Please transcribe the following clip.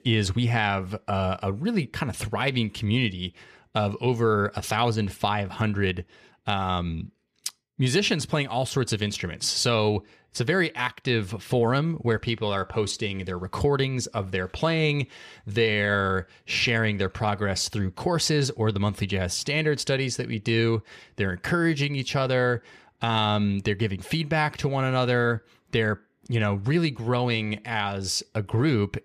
is we have a, a really kind of thriving community of over 1,500. Um, Musicians playing all sorts of instruments. So it's a very active forum where people are posting their recordings of their playing. They're sharing their progress through courses or the monthly jazz standard studies that we do. They're encouraging each other. Um, they're giving feedback to one another. They're you know, really growing as a group,